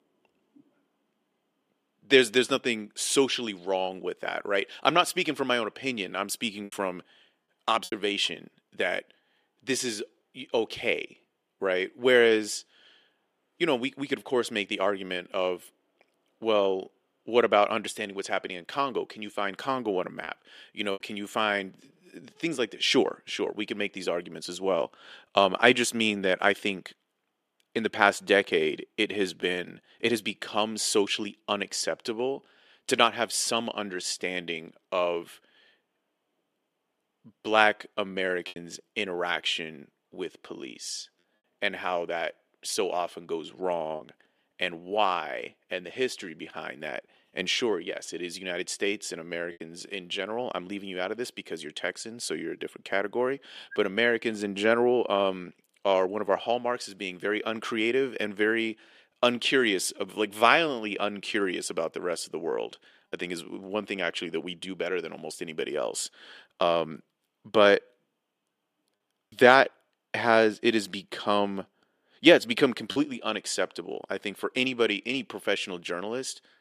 there's there's nothing socially wrong with that, right? I'm not speaking from my own opinion. I'm speaking from observation that this is okay, right? Whereas, you know, we we could of course make the argument of well what about understanding what's happening in congo can you find congo on a map you know can you find things like that sure sure we can make these arguments as well um, i just mean that i think in the past decade it has been it has become socially unacceptable to not have some understanding of black americans interaction with police and how that so often goes wrong and why and the history behind that and sure yes it is united states and americans in general i'm leaving you out of this because you're texans so you're a different category but americans in general um, are one of our hallmarks is being very uncreative and very uncurious of like violently uncurious about the rest of the world i think is one thing actually that we do better than almost anybody else um, but that has it has become yeah it's become completely unacceptable i think for anybody any professional journalist